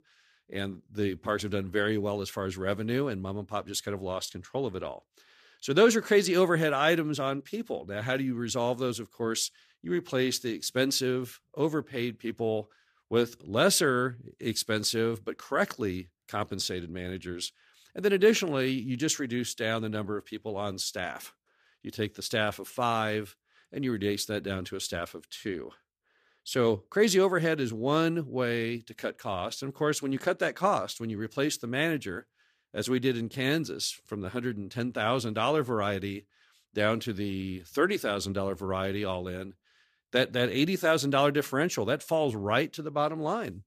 and the parks have done very well as far as revenue, and mom and pop just kind of lost control of it all. So, those are crazy overhead items on people. Now, how do you resolve those? Of course, you replace the expensive, overpaid people with lesser expensive, but correctly compensated managers. And then additionally, you just reduce down the number of people on staff. You take the staff of five and you reduce that down to a staff of two. So, crazy overhead is one way to cut costs. And of course, when you cut that cost, when you replace the manager, as we did in Kansas, from the hundred and ten thousand dollar variety down to the thirty thousand dollar variety all in, that that eighty thousand dollar differential that falls right to the bottom line.